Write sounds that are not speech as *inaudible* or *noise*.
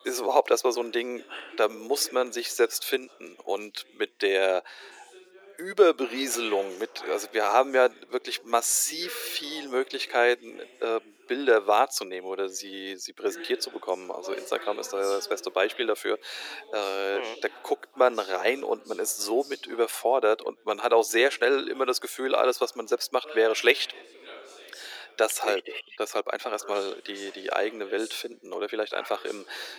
ist überhaupt, das war so ein Ding, da muss man sich selbst finden und mit der Überbrieselung mit, also wir haben ja wirklich massiv viel Möglichkeiten, äh, Bilder wahrzunehmen oder sie, sie präsentiert zu bekommen. Also Instagram ist da das beste Beispiel dafür. Äh, mhm. Da guckt man rein und man ist so mit überfordert und man hat auch sehr schnell immer das Gefühl, alles, was man selbst macht, wäre schlecht. Deshalb, *laughs* deshalb einfach erstmal die, die eigene Welt finden oder vielleicht einfach im